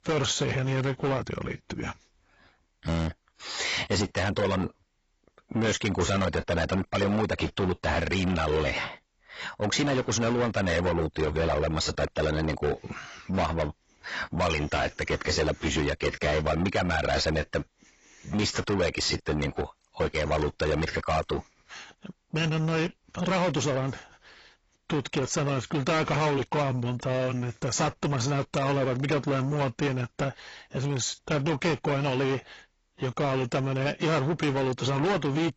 pörsseihin ja niin liittyviä. Hmm. Ja sittenhän tuolla on myöskin, kun sanoit, että näitä on nyt paljon muitakin tullut tähän rinnalle. Onko siinä joku sellainen luontainen evoluutio vielä olemassa tai tällainen niin kuin vahva valinta, että ketkä siellä pysyvät ja ketkä ei? Vai mikä määrää sen, että mistä tuleekin sitten niin kuin oikea valuutta ja mitkä kaatuu? Meidän noin rahoitusalan tutkijat sanoivat, että kyllä tämä aika haulikko on, että sattumassa näyttää olevan, mikä tulee muotiin, että esimerkiksi tämä Dogecoin oli, joka oli tämmöinen ihan hupivaluutta, se on luotu